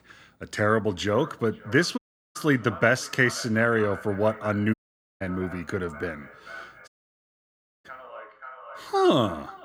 a terrible joke but this was honestly the best case scenario for what a new batman movie could have been huh